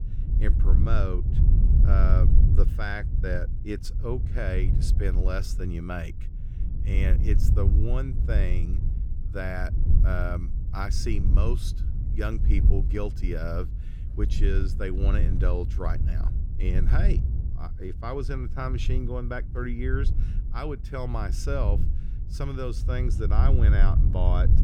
and promote, uh, the fact that it's okay to spend less than you make. And it's the one thing that, um i see most young people guilty of which is they want to indulge right now and hey if i was in a time machine going back 30 years i would tell myself some of those things that i went out and bought